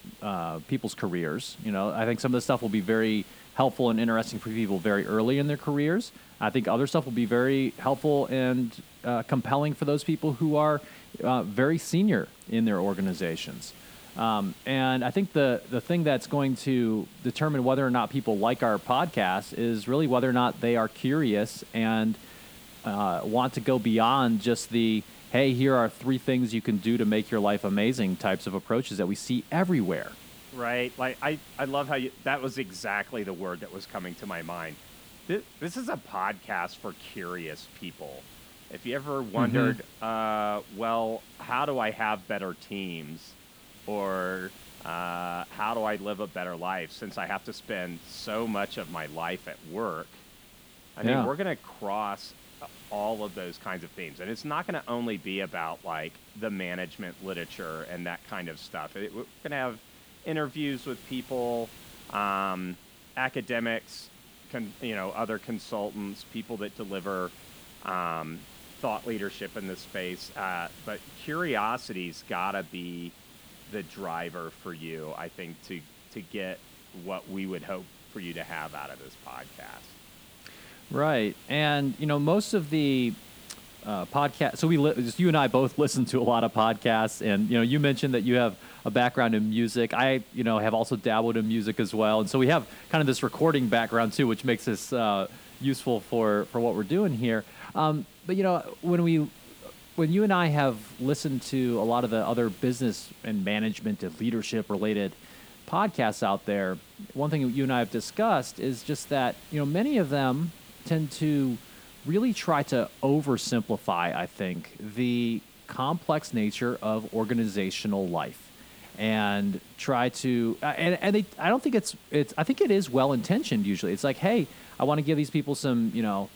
people's careers. You know, I think some of this stuff will be very helpful and interesting for people very early in their careers. I think other stuff will be very helpful and uh, compelling for those people who are uh, very senior in their organizations. Um, and I think the, the thing that's going to determine whether or not people like our podcast is really whether or not they are curious and uh, want to go beyond just the, hey, here are three things you can do to make your life amazing types of approaches that we see everywhere. Right. Like, I, I love how you, that was exactly the word that was coming to my mind. This, this is a podcast for curious people. If you ever wondered, mm-hmm. uh, well, how do I have better teams? or uh, how do i live a better life since i have to spend so much of my life at work i mean, yeah. we're going to cross all of those kinds of themes and it's not going to only be about like the management literature and that kind of stuff it, we're going to have interviews with people um, academics con- you know other consultants people that deliver um, thought leadership in this space uh, but curiosity's gotta be the driver for you, I think, to, to get what we would hope for you to have out of this podcast. Right. And, you know, most of the, uh, podcast, so we, just li- so you and I both listen to a lot of podcasts and, you know, you mentioned that you have a background in music. I, you know, have also dabbled in music as well. And so we have kind of this recording background too, which makes us, uh, useful for, for what we're doing here. Um, but you know, when we, when you and I have listened to a lot of the other business and management and leadership related podcasts out there, one thing that you and I have discussed is just that you know many of them tend to really try to oversimplify I think the complex nature of organizational life and try to and, and they I don't think it's it's I think it is well intentioned usually it's like hey I want to give these people some you know